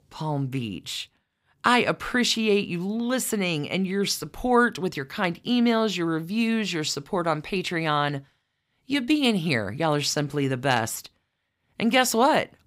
Palm Beach, I appreciate you listening and your support with your kind emails, your reviews, your support on Patreon. You being here, y'all are simply the best. And guess what?